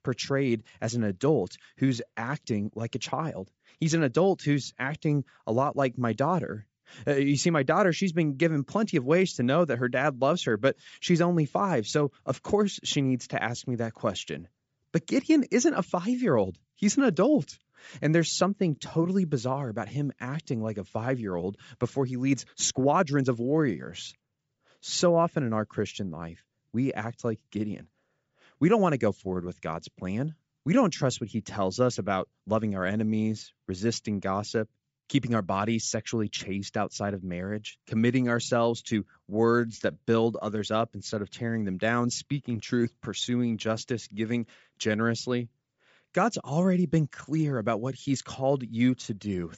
portrayed as an adult who's acting like a child. He's an adult who's acting a lot like my daughter. Uh, you see, my daughter, she's been given plenty of ways to know that her dad loves her, but she's only five, so of course she needs to ask me that question. But Gideon isn't a five year old, he's an adult. And there's something totally bizarre about him acting like a five year old before he leads squadrons of warriors. So often in our Christian life, we act like Gideon. We don't want to go forward with God's plan. We don't trust what He tells us about loving our enemies, resisting gossip, keeping our bodies sexually chaste outside of marriage, committing ourselves to words that build others up instead of tearing them down, speaking truth, pursuing justice, giving generously. God's already been clear about what he's called you to do